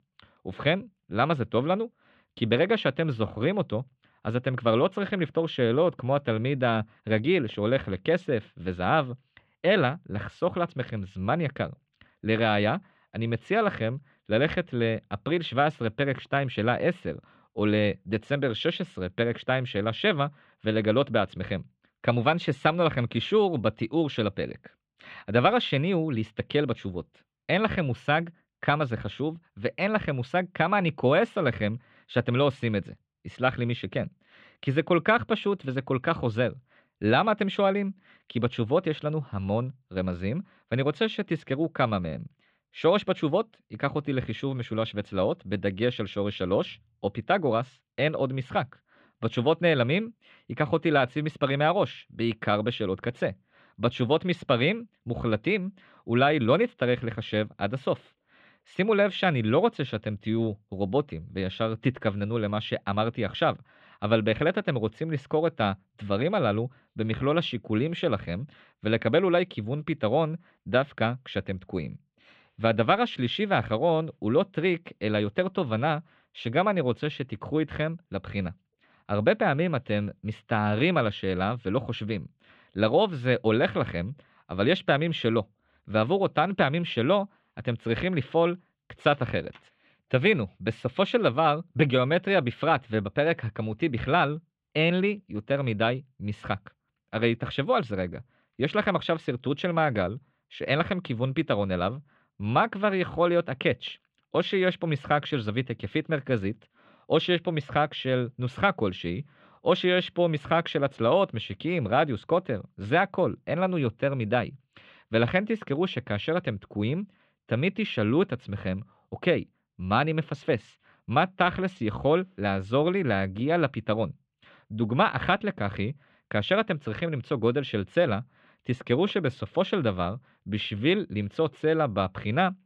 ובכן, למה זה טוב לנו? כי ברגע שאתם זוכרים אותו, אז אתם כבר לא צריכים לפתור שאלות כמו התלמיד הרגיל שהולך לכסף וזהב, אלא לחסוך לעצמכם זמן יקר. לראיה, אני מציע לכם ללכת לאפריל 17 פרק 2 שאלה 10. או לדצמבר 16, פרק 2, שאלה 7, ולגלות בעצמכם. כמובן ששמנו לכם קישור בתיאור של הפרק. הדבר השני הוא להסתכל בתשובות. אין לכם מושג כמה זה חשוב, ואין לכם מושג כמה אני כועס עליכם שאתם לא עושים את זה. יסלח לי מי שכן. כי זה כל כך פשוט וזה כל כך עוזר. למה אתם שואלים? כי בתשובות יש לנו המון רמזים, ואני רוצה שתזכרו כמה מהם. שורש בתשובות ייקח אותי לחישוב משולש וצלעות, בדגש על שורש 3, או פיתגורס, אין עוד משחק. בתשובות נעלמים ייקח אותי להציב מספרים מהראש, בעיקר בשאלות קצה. בתשובות מספרים מוחלטים אולי לא נצטרך לחשב עד הסוף. שימו לב שאני לא רוצה שאתם תהיו רובוטים, וישר תתכווננו למה שאמרתי עכשיו, אבל בהחלט אתם רוצים לזכור את הדברים הללו במכלול השיקולים שלכם, ולקבל אולי כיוון פתרון דווקא כשאתם תקועים. והדבר השלישי והאחרון הוא לא טריק, אלא יותר תובנה, שגם אני רוצה שתיקחו איתכם לבחינה. הרבה פעמים אתם מסתערים על השאלה ולא חושבים. לרוב זה הולך לכם, אבל יש פעמים שלא, ועבור אותן פעמים שלא, אתם צריכים לפעול קצת אחרת. תבינו, בסופו של דבר, בגיאומטריה בפרט ובפרק הכמותי בכלל, אין לי יותר מדי משחק. הרי תחשבו על זה רגע, יש לכם עכשיו שרטוט של מעגל, שאין לכם כיוון פתרון אליו, מה כבר יכול להיות ה או שיש פה משחק של זווית היקפית מרכזית, או שיש פה משחק של נוסחה כלשהי, או שיש פה משחק של הצלעות, משיקים, רדיוס, קוטר, זה הכל, אין לנו יותר מדי. ולכן תזכרו שכאשר אתם תקועים, תמיד תשאלו את עצמכם, אוקיי, מה אני מפספס? מה תכלס יכול לעזור לי להגיע לפתרון? דוגמה אחת לכך היא, כאשר אתם צריכים למצוא גודל של צלע, תזכרו שבסופו של דבר, בשביל למצוא צלע בבחינה,